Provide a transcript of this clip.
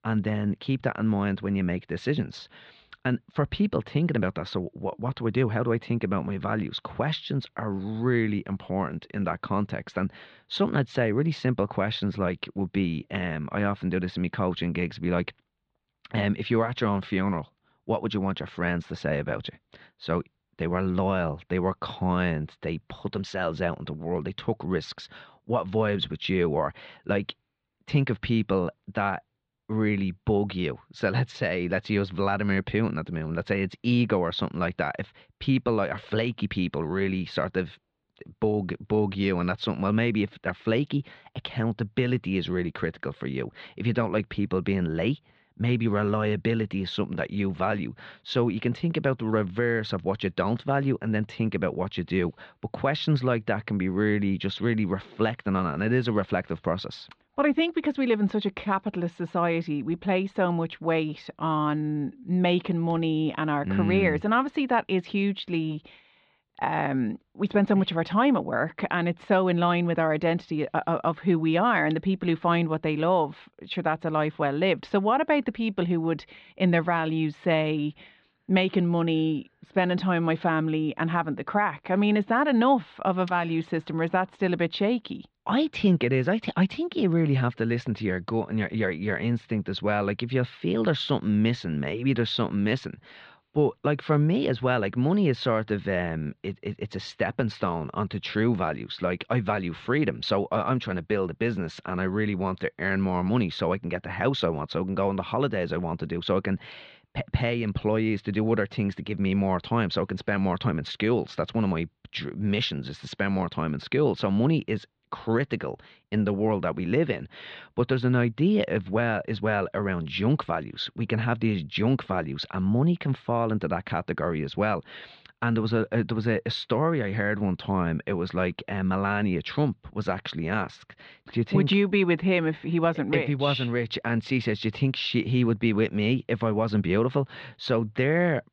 and then keep that in mind when you make decisions. And for people thinking about that, so what, what do I do? How do I think about my values? Questions are really important in that context. And something I'd say, really simple questions like would be um, I often do this in my coaching gigs, be like, um, if you were at your own funeral, what would you want your friends to say about you? So they were loyal, they were kind, they put themselves out in the world, they took risks. What vibes would you or like think of people that. Really bug you. So let's say, let's use Vladimir Putin at the moment. Let's say it's ego or something like that. If people like or flaky people really sort of bug, bug you, and that's something, well, maybe if they're flaky, accountability is really critical for you. If you don't like people being late, maybe reliability is something that you value. So you can think about the reverse of what you don't value and then think about what you do. But questions like that can be really just really reflecting on it, and it is a reflective process. But I think because we live in such a capitalist society, we play so much weight on making money and our mm. careers. And obviously, that is hugely, um, we spend so much of our time at work and it's so in line with our identity of, of who we are. And the people who find what they love, sure, that's a life well lived. So, what about the people who would, in their values, say, making money, spending time with my family, and having the crack? I mean, is that enough of a value system or is that still a bit shaky? I think it is I, th- I think you really have to listen to your gut and your, your your instinct as well like if you feel there's something missing maybe there's something missing but like for me as well like money is sort of um, it, it, it's a stepping stone onto true values like I value freedom so I'm trying to build a business and I really want to earn more money so I can get the house I want so I can go on the holidays I want to do so I can p- pay employees to do other things to give me more time so I can spend more time in schools that's one of my dr- missions is to spend more time in school so money is critical in the world that we live in but there's an idea of well as well around junk values we can have these junk values and money can fall into that category as well and there was a, a there was a, a story I heard one time it was like uh, Melania Trump was actually asked do you think, would you be with him if he wasn't rich if he wasn't rich and she says do you think she, he would be with me if I wasn't beautiful so their